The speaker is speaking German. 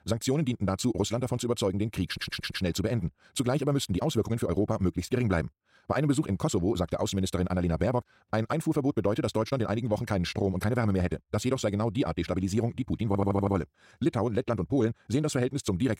Sanktionen dienten dazu, Russland davon zu überzeugen, den Krieg schnell zu beenden. Zugleich aber müssten die Auswirkungen für Europa möglichst gering bleiben. Bei einem Besuch im Kosovo sagte Außenministerin Annalena Baerbock, ein Einfuhrverbot bedeutet, dass Deutschland in einigen Wochen keinen Strom und keine Wärme mehr hätte. Das jedoch sei genau die Art Destabilisierung, die Putin wolle. Litauen, Lettland und Polen sehen das Verhältnis zum